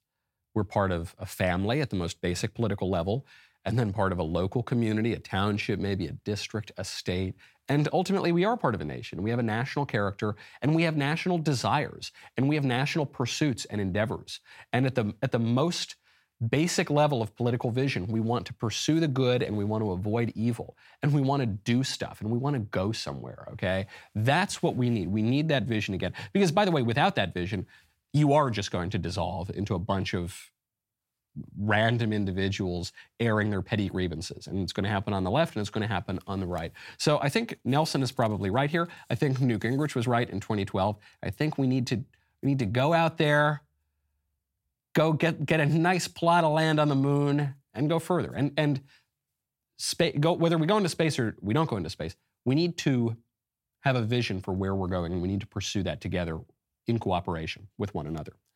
we're part of a family at the most basic political level and then part of a local community a township maybe a district a state and ultimately we are part of a nation we have a national character and we have national desires and we have national pursuits and endeavors and at the at the most Basic level of political vision. We want to pursue the good and we want to avoid evil and we want to do stuff and we want to go somewhere, okay? That's what we need. We need that vision again. Because, by the way, without that vision, you are just going to dissolve into a bunch of random individuals airing their petty grievances. And it's going to happen on the left and it's going to happen on the right. So I think Nelson is probably right here. I think Newt Gingrich was right in 2012. I think we need to, we need to go out there go get, get a nice plot of land on the moon and go further and, and spa- go, whether we go into space or we don't go into space, we need to have a vision for where we're going and we need to pursue that together in cooperation with one another.